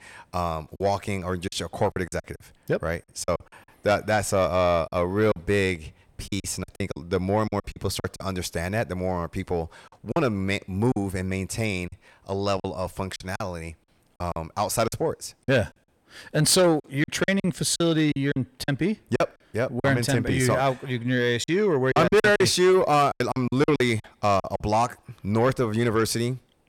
um, walking or just your corporate executive yep. right so that, that's a, a, a real big piece and I think the more and more people start to understand that, the more, and more people want to ma- move and maintain a level of functionality um, outside of sports. Yeah, and so your training facility, you're in Tempe. Yep, yep. Where I'm in Tempe? Tempe. Are you so, out, you're near ASU or where? Are you I'm at near Tempe? ASU. Uh, I, I'm literally uh, a block north of university.